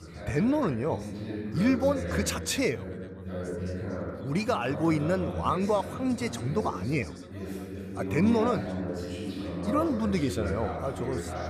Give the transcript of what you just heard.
덴노는요. 일본 그 자체예요. 우리가 알고 있는 왕과 황제 정도가 아니에요. 아 덴노는 이런 분들이 시잖아요아 저거